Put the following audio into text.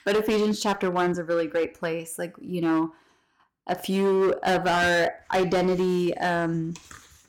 but Ephesians chapter one is a really great place. Like, you know, a few of our identity, um,